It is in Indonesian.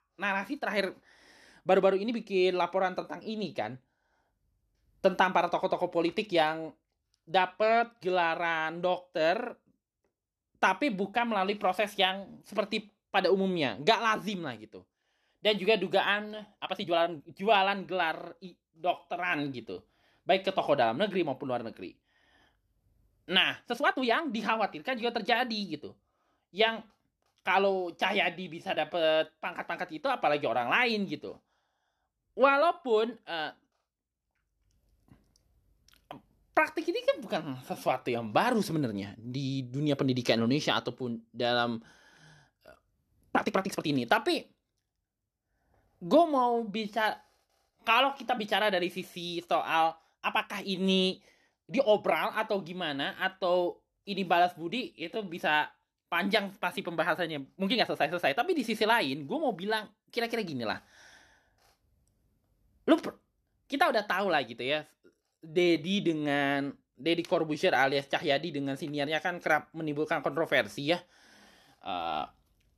narasi terakhir baru-baru ini bikin laporan tentang ini kan. Tentang para tokoh-tokoh politik yang dapat gelaran dokter tapi bukan melalui proses yang seperti pada umumnya, nggak lazim lah gitu. Dan juga dugaan apa sih jualan jualan gelar dokteran gitu. Baik ke tokoh dalam negeri maupun luar negeri. Nah, sesuatu yang dikhawatirkan juga terjadi gitu. Yang kalau Cahyadi bisa dapat pangkat-pangkat itu apalagi orang lain gitu. Walaupun uh, praktik ini kan bukan sesuatu yang baru sebenarnya di dunia pendidikan Indonesia ataupun dalam uh, praktik-praktik seperti ini. Tapi gue mau bisa kalau kita bicara dari sisi soal apakah ini diobral atau gimana atau ini balas budi itu bisa panjang pasti pembahasannya mungkin nggak selesai-selesai. Tapi di sisi lain gue mau bilang kira-kira gini lah lu kita udah tahu lah gitu ya Dedi dengan Dedi Corbuzier alias Cahyadi dengan sinarnya kan kerap menimbulkan kontroversi ya uh,